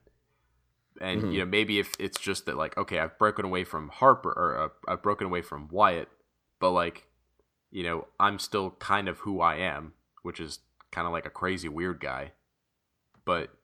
and mm-hmm. you know maybe if it's just that like okay i've broken away from harper or uh, i've broken away from wyatt but like you know, I'm still kind of who I am, which is kind of like a crazy, weird guy. But